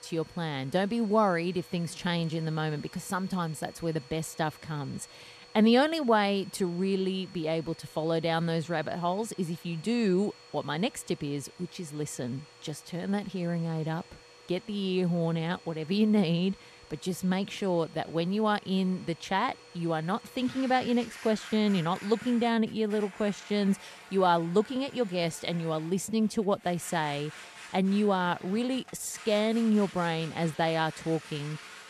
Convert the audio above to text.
to your plan. Don't be worried if things change in the moment because sometimes that's where the best stuff comes. And the only way to really be able to follow down those rabbit holes is if you do what my next tip is, which is listen. Just turn that hearing aid up get the ear horn out whatever you need but just make sure that when you are in the chat you are not thinking about your next question you're not looking down at your little questions you are looking at your guest and you are listening to what they say and you are really scanning your brain as they are talking